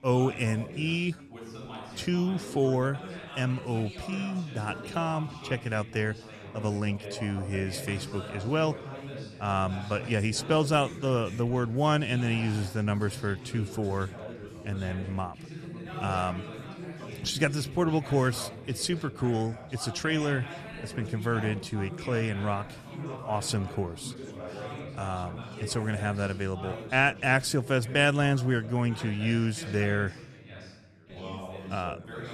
one 24 com. check it out there. Of a link to his Facebook as well. Um, but yeah, he spells out the, the word one and then he uses the numbers for two, four, and then mop. Um, she's got this portable course. It's super cool. It's a trailer that's been converted to a clay and rock awesome course. Um, and so we're going to have that available at Axial Fest Badlands. We are going to use their